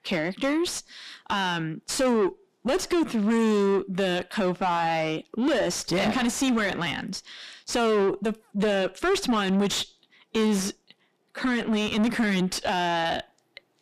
characters. Um, so Let's go through the kofi list yeah. and kind of see where it lands so the the first one, which is currently in the current uh,